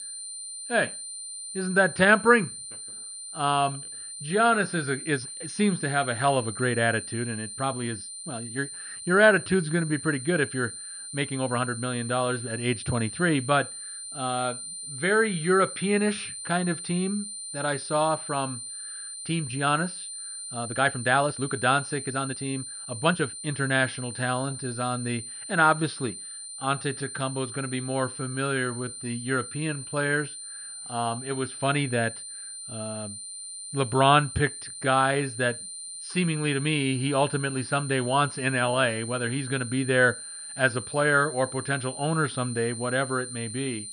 hey, isn't that tampering? Um, Giannis is a, is, seems to have a hell of a great attitude. And it probably is, well, your, your attitude's going to be pretty good if you're making over $100 million at age 23. But uh, very Europeanish kind of team that I saw from Team Giannis. Uh, the guy from Dallas, Luka Doncic, is on the team. A bunch of international talent is on the, and obviously, Ante Tacumbo is going to be more familiar with the European players. Um, it was funny that uh, LeBron picked guys that, seemingly to me, he ultimately someday wants in LA, whether he's going to be there as a player or potential owner someday, whatever it may be.